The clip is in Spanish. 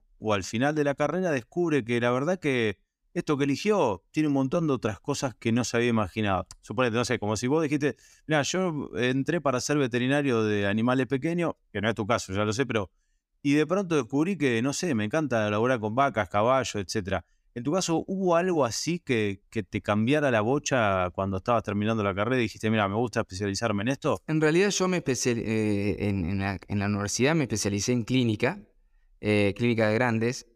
o al final de la carrera, descubre que la verdad que. Esto que eligió tiene un montón de otras cosas que no se había imaginado. Suponete, no sé, como si vos dijiste, mira, yo entré para ser veterinario de animales pequeños, que no es tu caso, ya lo sé, pero y de pronto descubrí que, no sé, me encanta laburar con vacas, caballos, etc. ¿En tu caso, hubo algo así que, que te cambiara la bocha cuando estabas terminando la carrera y dijiste, mira, me gusta especializarme en esto? En realidad, yo me especial eh, en, en, en la universidad me especialicé en clínica, eh, clínica de grandes,